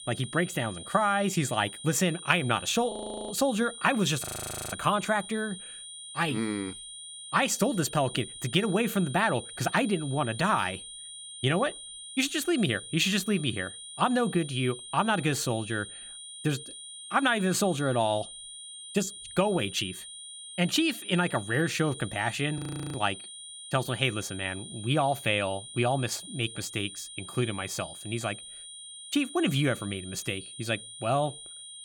Like he breaks down and cries. He's like, "Listen, I am not a soldier. I was just a contractor. I, mm. I stole this pelican to get away from the battle because I didn't want to die. You know what? You should just leave me here. You should just leave me here. I'm no good to you. I'm not a good soldier." there's i'm not even a soldier at all just go away chief and chief in like a rare show of compassion like tells him hey listen man we all fail we all miss, make mistakes including myself and he's like chief when have you ever made a mistake he's like well